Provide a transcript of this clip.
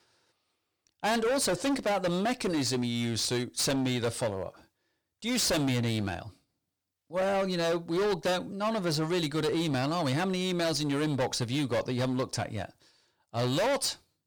And also, think about the mechanism you use to send me the follow up. Do you send me an email? Well, you know, we all don't, none of us are really good at email, are we? How many emails in your inbox have you got that you haven't looked at yet? A lot?